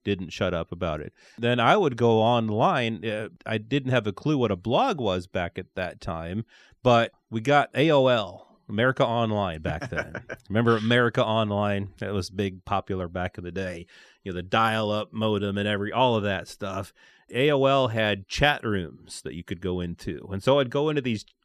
didn't shut up about it. Then I would go online. I didn't have a clue what a blog was back at that time, but we got AOL. America Online back then. Remember America Online? That was big, popular back in the day. You know the dial-up modem and every all of that stuff. AOL had chat rooms that you could go into, and so I'd go into these